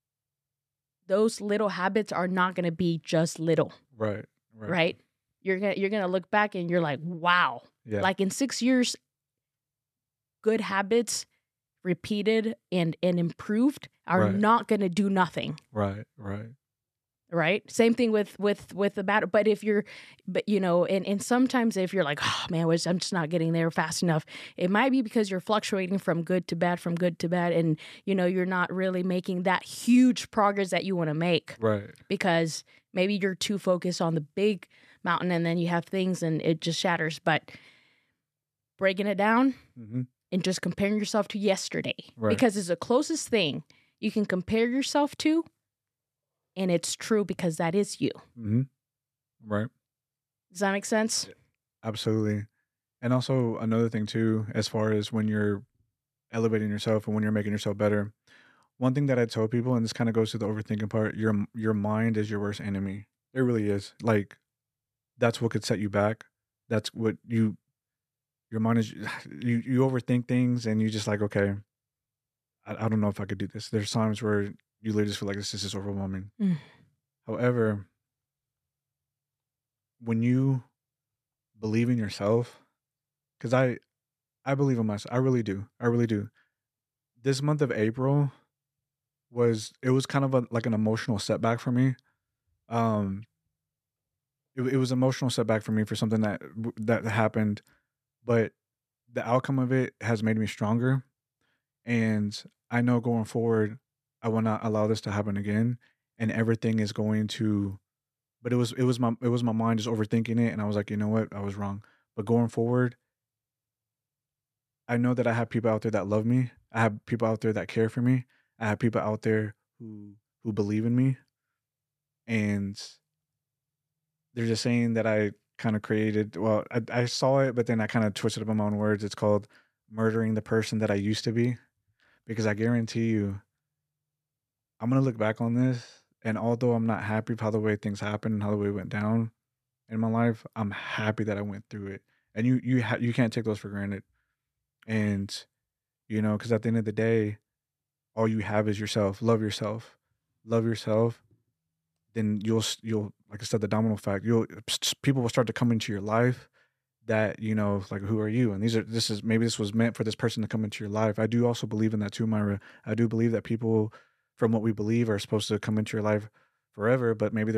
those little habits are not going to be just little right. right right you're gonna you're gonna look back and you're like wow yeah. like in six years good habits repeated and and improved are right. not going to do nothing right right Right. Same thing with with with the battle. But if you're but, you know, and, and sometimes if you're like, oh, man, I was, I'm just not getting there fast enough. It might be because you're fluctuating from good to bad, from good to bad. And, you know, you're not really making that huge progress that you want to make. Right. Because maybe you're too focused on the big mountain and then you have things and it just shatters. But. Breaking it down mm-hmm. and just comparing yourself to yesterday, right. because it's the closest thing you can compare yourself to. And it's true because that is you, mm-hmm. right? Does that make sense? Yeah, absolutely. And also another thing too, as far as when you're elevating yourself and when you're making yourself better, one thing that I tell people, and this kind of goes to the overthinking part, your your mind is your worst enemy. It really is. Like that's what could set you back. That's what you your mind is. You you overthink things, and you just like, okay, I, I don't know if I could do this. There's times where. You literally just feel like this, this is overwhelming. Mm. However, when you believe in yourself, because I I believe in myself, I really do. I really do. This month of April was it was kind of a, like an emotional setback for me. Um it, it was an emotional setback for me for something that that happened, but the outcome of it has made me stronger. And I know going forward, i want to allow this to happen again and everything is going to but it was it was my it was my mind just overthinking it and i was like you know what i was wrong but going forward i know that i have people out there that love me i have people out there that care for me i have people out there who who believe in me and they're just saying that i kind of created well i, I saw it but then i kind of twisted up my own words it's called murdering the person that i used to be because i guarantee you i'm going to look back on this and although i'm not happy with how the way things happened and how the way it went down in my life i'm happy that i went through it and you you ha- you can't take those for granted and you know because at the end of the day all you have is yourself love yourself love yourself then you'll you'll like i said the domino fact you'll people will start to come into your life that you know like who are you and these are this is maybe this was meant for this person to come into your life i do also believe in that too myra i do believe that people From what we believe are supposed to come into your life forever, but maybe